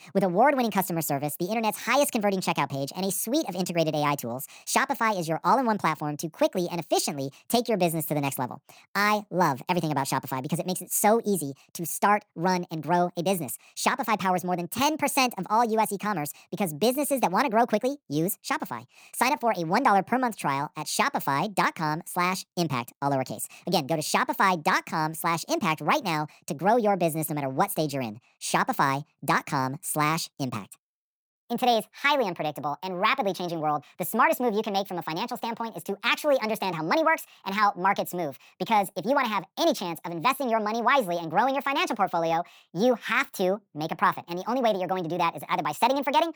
With award winning customer service, the internet's highest converting checkout page, and a suite of integrated AI tools. Tools, Shopify is your all in one platform to quickly and efficiently take your business to the next level. I love everything about Shopify because it makes it so easy to start run and grow a business. Shopify powers more than 10% of all US e-commerce because businesses that want to grow quickly use Shopify. Sign up for a $1 per month trial at shopify.com/impact all lowercase. Again, go to shopify.com/impact right now to grow your business no matter what stage you're in. shopify.com/impact in today's highly unpredictable and rapidly changing world, the smartest move you can make from a financial standpoint is to actually understand how money works and how markets move. Because if you want to have any chance of investing your money wisely and growing your financial portfolio, you have to. Make a profit. And the only way that you're going to do that is either by setting and forgetting